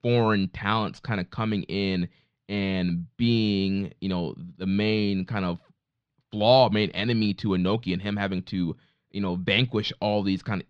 foreign talents kind of coming in and being you know the main kind of flaw, main enemy to Inoki, and him having to. You know, vanquish all these kind of